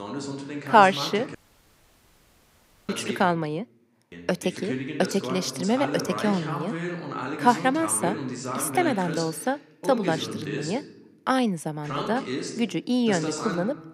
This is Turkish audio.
Karşı, güçlü kalmayı, öteki, ötekileştirme ve öteki olmayı, kahramansa, istemeden de olsa tabulaştırılmayı, aynı zamanda da gücü iyi yönde kullanıp